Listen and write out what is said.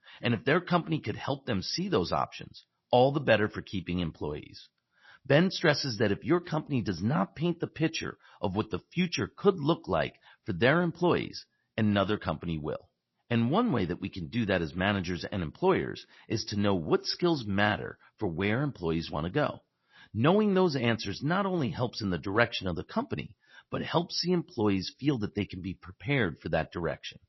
And if their company could help them see those options, all the better for keeping employees. Ben stresses that if your company does not paint the picture of what the future could look like for their employees, another company will. And one way that we can do that as managers and employers is to know what skills matter for where employees want to go. Knowing those answers not only helps in the direction of the company, but it helps the employees feel that they can be prepared for that direction.